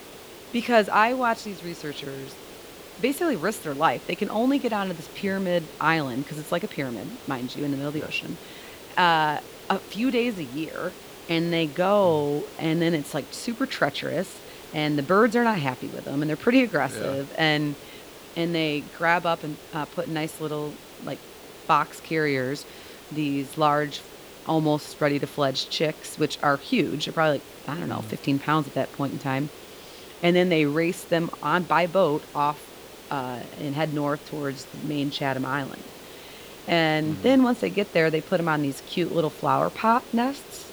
because i watch these researchers basically risk their life they can only get onto this pyramid island because it's like a pyramid mind you in the middle of the yeah. ocean uh, a few days a year and they go mm. and then it's like super treacherous and the birds are not happy with them and they're pretty aggressive yeah. and and they grab up and uh, put in nice little like box carriers these large almost ready to fledge chicks which are huge they're probably like i don't mm. know 15 pounds at that point in time and then they race them on by boat off uh, and head north towards the main Chatham Island. And mm-hmm. then once they get there, they put them on these cute little flower pot nests